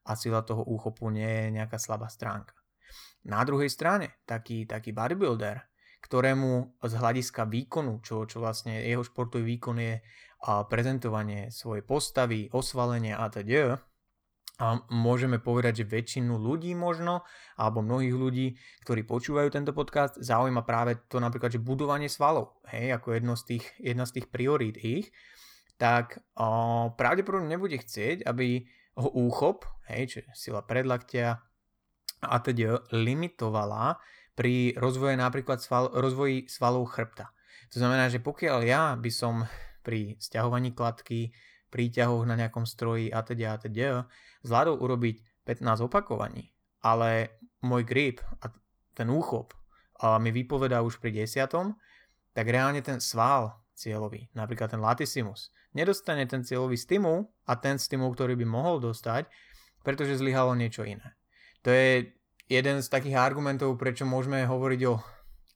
a sila toho úchopu nie je nejaká slabá stránka. Na druhej strane, taký, taký bodybuilder, ktorému z hľadiska výkonu, čo, čo vlastne jeho športový výkon je a prezentovanie svojej postavy, osvalenie a tak môžeme povedať, že väčšinu ľudí možno, alebo mnohých ľudí, ktorí počúvajú tento podcast, zaujíma práve to napríklad, že budovanie svalov, hej, ako jedno z jedna z tých priorít ich, tak pravdepodobne nebude chcieť, aby ho úchop, hej, čiže sila predlaktia, a teď limitovala pri rozvoji napríklad sval, rozvoji svalov chrbta. To znamená, že pokiaľ ja by som pri stiahovaní kladky, pri ťahoch na nejakom stroji a teď zvládol urobiť 15 opakovaní, ale môj grip a ten úchop mi vypovedá už pri 10, tak reálne ten sval cieľový, napríklad ten latissimus, nedostane ten cieľový stimul a ten stimul, ktorý by mohol dostať, pretože zlyhalo niečo iné. To je jeden z takých argumentov, prečo môžeme hovoriť o...